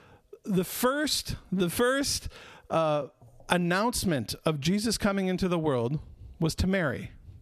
the first, the first uh, announcement of Jesus coming into the world was to Mary,